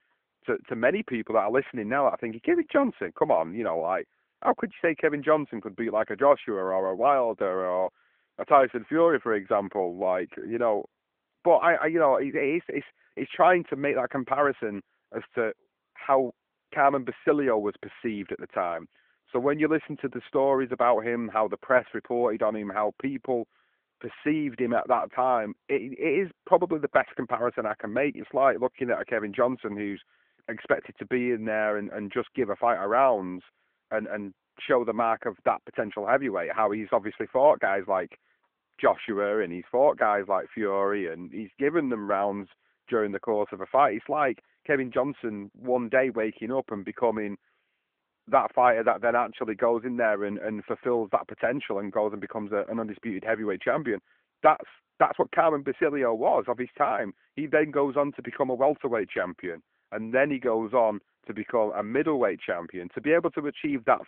to to many people that are listening now that are thinking, Kevin Johnson, come on, you know, like, how could you say Kevin Johnson could beat like a Joshua or a Wilder or a Tyson Fury, for example? Like, you know, but I, I you know, it, it's, it's, it's trying to make that comparison as to how Carmen Basilio was perceived at the time. So when you listen to the stories about him, how the press reported on him, how people perceived him at that time, it, it is probably the best comparison I can make. It's like looking at a Kevin Johnson who's expected to be in there and, and just give a fight rounds and and show the mark of that potential heavyweight. How he's obviously fought guys like Joshua and he's fought guys like Fury and he's given them rounds during the course of a fight. It's like Kevin Johnson one day waking up and becoming that fighter that then actually goes in there and and fulfills that potential and goes and becomes a, an undisputed heavyweight champion that's that's what carmen basilio was of his time he then goes on to become a welterweight champion and then he goes on to become a middleweight champion to be able to achieve that